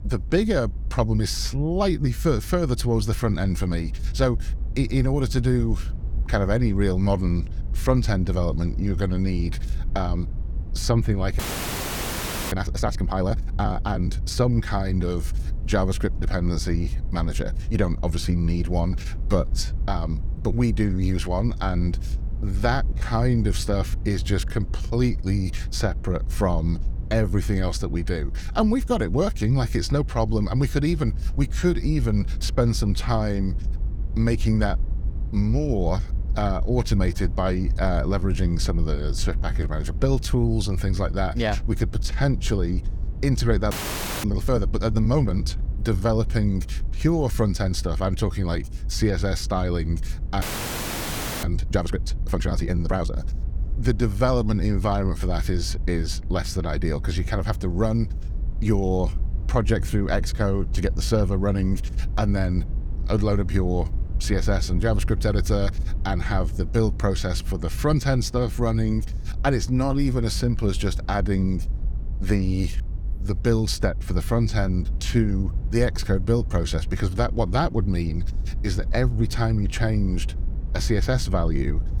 the bigger problem is slightly f- further towards the front end for me so in, in order to do kind of any real modern front end development you're going to need um Something like an a SAS compiler uh, and some kind of JavaScript dependency manager. You don't obviously need one, but um, but we do use one, and that kind of stuff is just completely separate from everything else that we do. And we've got it working like it's no problem. And we could even we could even spend some time making that more. Uh, automated by uh, leveraging some of the Swift package manager build tools and things like that. Yeah. We could potentially integrate that a little further. But at the moment, developing pure front end stuff, I'm talking like CSS styling and JavaScript functionality in the browser, the development environment for that is is less than ideal because you kind of have to run your project through Xcode to get the server running and then load up your. CSS and JavaScript editor, and have the build process for the front end stuff running, and it's not even as simple as just adding the the build step for the front end to the Xcode build process because that what that would mean is that every time you changed a CSS value,